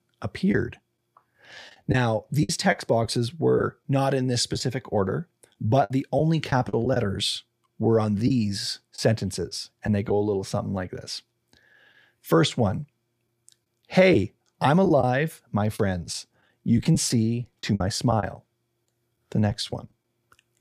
appeared. Now, these text boxes were not in this specific order, but the only capital letters were on these sentences, and they go a little something like this. First one Hey, I'm alive, my friends. You can see to my smile. The next one